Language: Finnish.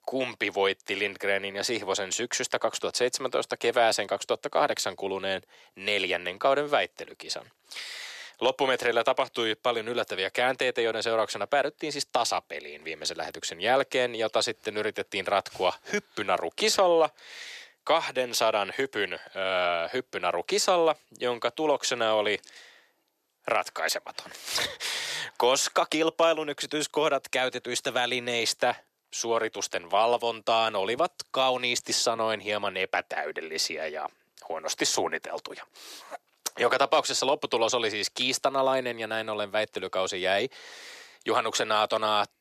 kumpi voitti Lindgrenin ja Sihvosen syksystä 2017 kevääseen 2008 kuluneen neljännen kauden väittelykisan. Loppumetreillä tapahtui paljon yllättäviä käänteitä, joiden seurauksena päädyttiin siis tasapeliin viimeisen lähetyksen jälkeen, jota sitten yritettiin ratkoa hyppynarukisalla. 200 hypyn, ö, uh, jonka tuloksena oli ratkaisematon. Koska kilpailun yksityiskohdat käytetyistä välineistä suoritusten valvontaan olivat kauniisti sanoin hieman epätäydellisiä ja huonosti suunniteltuja. Joka tapauksessa lopputulos oli siis kiistanalainen ja näin ollen väittelykausi jäi juhannuksen aatona,